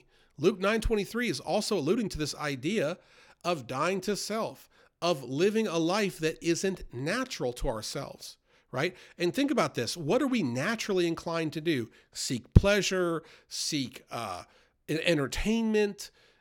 Luke 9:23 is also alluding to this idea of dying to self of living a life that isn't natural to ourselves right and think about this what are we naturally inclined to do seek pleasure seek uh, entertainment